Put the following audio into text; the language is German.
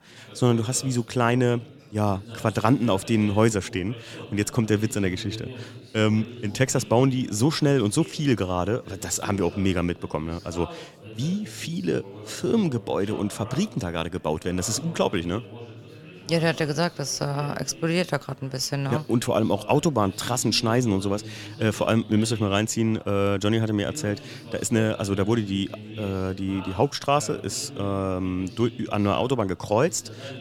sondern du hast wie so kleine ja, Quadranten auf denen Häuser stehen und jetzt kommt der Witz in der Geschichte ähm, in Texas bauen die so schnell und so viel gerade das haben wir auch mega mitbekommen ne? also wie viele Firmengebäude und Fabriken da gerade gebaut werden. Das ist unglaublich, ne? Ja, der hat ja gesagt, das äh, explodiert da gerade ein bisschen. Ne? Ja, und vor allem auch Autobahntrassen, Schneisen und sowas. Äh, vor allem, wir müssen euch mal reinziehen, äh, Johnny hatte mir erzählt, da ist eine, also da wurde die, äh, die, die Hauptstraße ist, ähm, durch, an einer Autobahn gekreuzt.